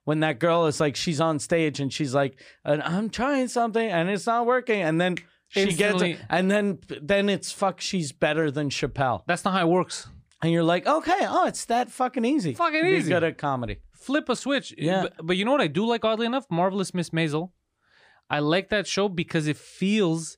when that girl is like she's on stage and she's like i'm trying something and it's not working and then she Infinitely. gets and then then it's fuck she's better than chappelle that's not how it works and you're like okay oh it's that fucking easy Fucking she's easy. good at comedy flip a switch yeah. but, but you know what i do like oddly enough marvelous miss mazel i like that show because it feels